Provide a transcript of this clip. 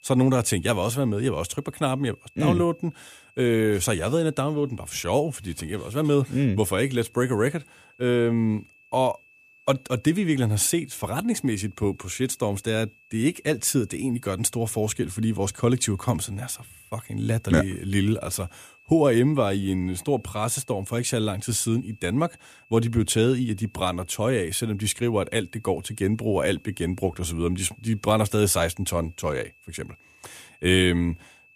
Så er der nogen, der har tænkt, jeg vil også være med. Jeg vil også trykke på knappen, jeg vil også downloade mm. den. Øh, så jeg været inde og downloade den bare for sjov, fordi jeg tænkte, jeg vil også være med. Mm. Hvorfor ikke? Let's break a record. Øh, og, og, og det vi virkelig har set forretningsmæssigt på på Shitstorms, det er, at det ikke altid det egentlig gør den store forskel, fordi vores kollektiv kom så er så fucking latterlig ja. lille, altså. H&M var i en stor pressestorm for ikke så lang tid siden i Danmark, hvor de blev taget i, at de brænder tøj af, selvom de skriver, at alt det går til genbrug, og alt bliver genbrugt osv. Men de, de, brænder stadig 16 ton tøj af, for eksempel. Øhm,